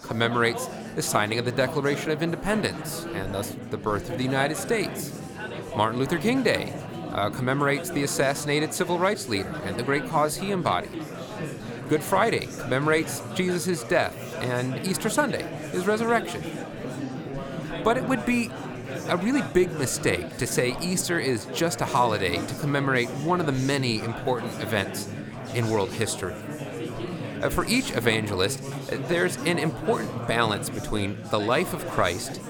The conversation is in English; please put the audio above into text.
commemorates the signing of the Declaration of Independence and thus the birth of the United States. Martin Luther King Day uh, commemorates the assassinated civil rights leader and the great cause he embodied. Good Friday commemorates Jesus' death and Easter Sunday, his resurrection. But it would be a really big mistake to say Easter is just a holiday to commemorate one of the many important events in world history. Uh, for each evangelist, there's an important balance between the life of Christ